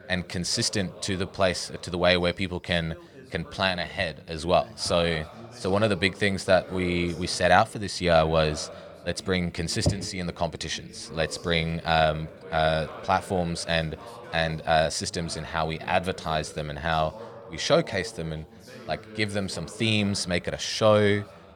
and consistent to the place to the way where people can can plan ahead as well. So so one of the big things that we we set out for this year was let's bring consistency in the competitions. Let's bring um, uh, platforms and and uh, systems in how we advertise them and how we showcase them and like give them some themes, make it a show. Uh,